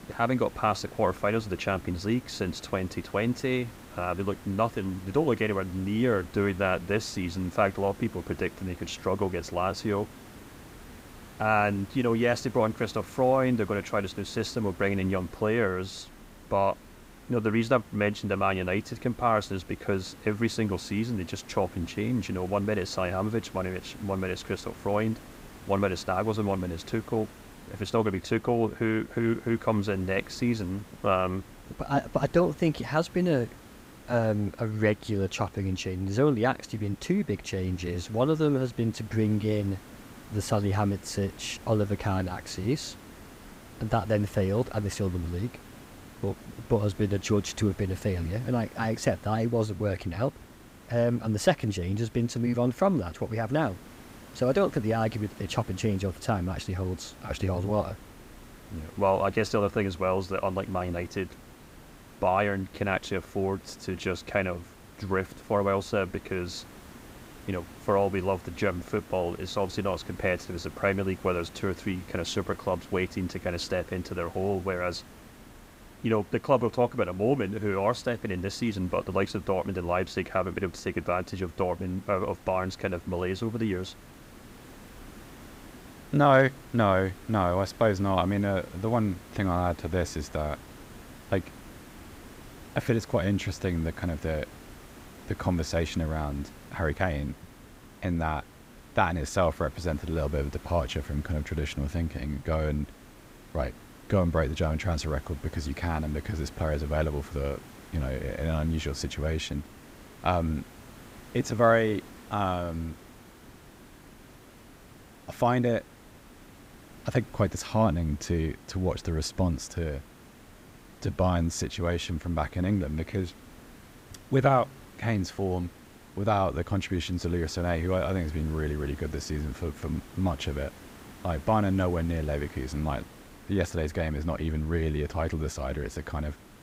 having got past the quarterfinals of the Champions League since 2020, uh, they look nothing. They don't look anywhere near doing that this season. In fact, a lot of people are predicting they could struggle against Lazio. And you know, yes, they brought in Christoph Freund. They're going to try this new system of bringing in young players. But you know, the reason I've mentioned the Man United comparison is because every single season they just chop and change. You know, one minute it's one minute one minute Christoph Freund, one minute it's and one minute it's Tuchel. If it's not going to be Tuchel, who who who comes in next season? Um, but I, but I don't think it has been a um, a regular chopping and changing. There's only actually been two big changes. One of them has been to bring in. The Salihamitric Oliver Kahn axis, and that then failed, and they still won the league, but but has been adjudged to have been a failure, and I, I accept that it wasn't working out. Um, and the second change has been to move on from that. What we have now, so I don't think the argument that they chop and change all the time actually holds. Actually holds water. Yeah, well, I guess the other thing as well is that unlike my United, Bayern can actually afford to just kind of drift for a while, sir, because. You know, for all we love the German football, it's obviously not as competitive as the Premier League, where there's two or three kind of super clubs waiting to kind of step into their hole. Whereas, you know, the club we'll talk about in a moment who are stepping in this season, but the likes of Dortmund and Leipzig haven't been able to take advantage of Dortmund of Barnes kind of malaise over the years. No, no, no. I suppose not. I mean, uh, the one thing I'll add to this is that, like, I feel it's quite interesting the kind of the the conversation around. Harry Kane, in that that in itself represented a little bit of a departure from kind of traditional thinking, go and right, go and break the German transfer record because you can and because this player is available for the, you know, in an unusual situation. Um it's a very um I find it I think quite disheartening to to watch the response to to the situation from back in England because without Kane's form, Without the contributions to Lucas Sane, who I think has been really, really good this season for, for much of it. Like, Bayern are nowhere near Leverkusen. Like, yesterday's game is not even really a title decider. It's a kind of